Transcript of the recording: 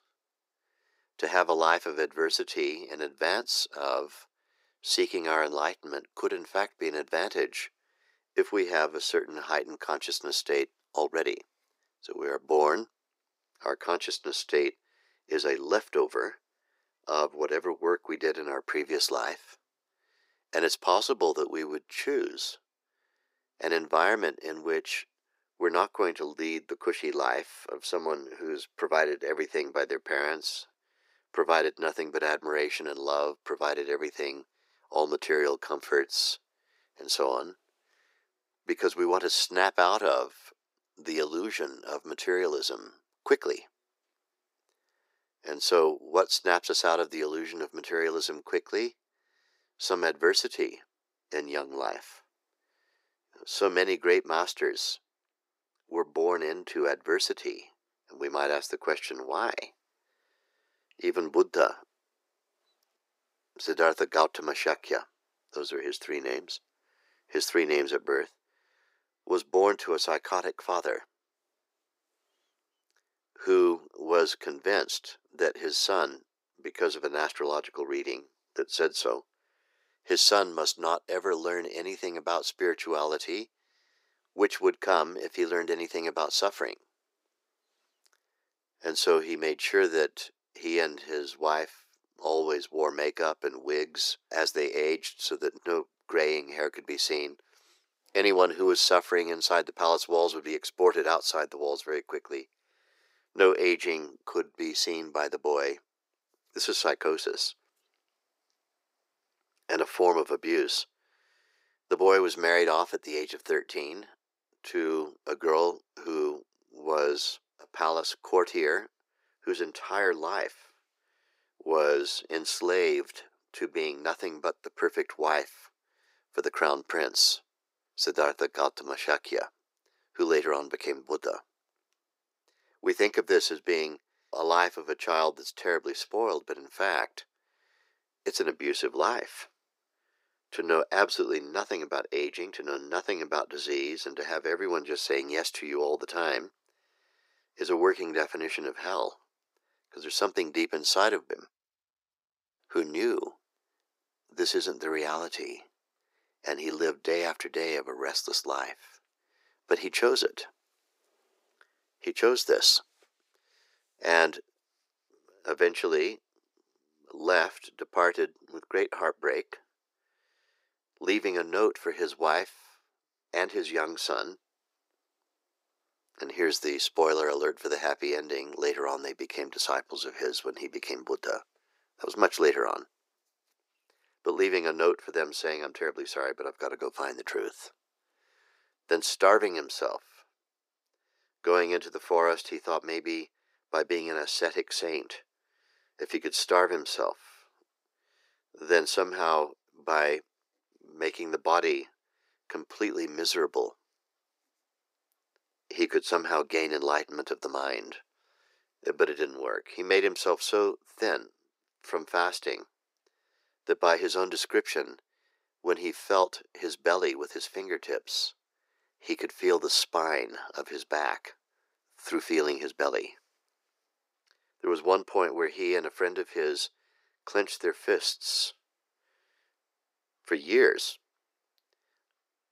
To have a life of adversity in advance of seeking our enlightenment could, in fact, be an advantage if we have a certain heightened consciousness state already. So we are born, our consciousness state is a leftover of whatever work we did in our previous life, and it's possible that we would choose an environment in which we're not going to lead the cushy life of someone who's provided everything by their parents, provided nothing but admiration and love, provided everything, all material comforts, and so on, because we want to snap out of the illusion of materialism quickly. And so, what snaps us out of the illusion of materialism quickly? Some adversity in young life. So many great masters were born into adversity and we might ask the question why even buddha siddhartha gautama shakya those are his three names his three names at birth was born to a psychotic father who was convinced that his son because of an astrological reading that said so his son must not ever learn anything about spirituality which would come if he learned anything about suffering. And so he made sure that he and his wife always wore makeup and wigs as they aged so that no greying hair could be seen. Anyone who was suffering inside the palace walls would be exported outside the walls very quickly. No aging could be seen by the boy. This was psychosis and a form of abuse. The boy was married off at the age of thirteen. To a girl who was a palace courtier, whose entire life was enslaved to being nothing but the perfect wife for the crown prince, Siddhartha Gautama Shakya, who later on became Buddha. We think of this as being a life of a child that's terribly spoiled, but in fact, it's an abusive life. To know absolutely nothing about aging, to know nothing about disease, and to have everyone just saying yes to you all the time is a working definition of hell. Because there's something deep inside of him who knew this isn't the reality. And he lived day after day of a restless life. But he chose it. He chose this. And eventually left, departed with great heartbreak. Leaving a note for his wife and his young son. And here's the spoiler alert for the happy ending. Later on, they became disciples of his when he became Buddha. That was much later on. But leaving a note for them saying, I'm terribly sorry, but I've got to go find the truth. Then starving himself. Going into the forest, he thought maybe by being an ascetic saint, if he could starve himself, then somehow by Making the body completely miserable. He could somehow gain enlightenment of the mind, but it didn't work. He made himself so thin from fasting that by his own description, when he felt his belly with his fingertips, he could feel the spine of his back through feeling his belly. There was one point where he and a friend of his clenched their fists. For years,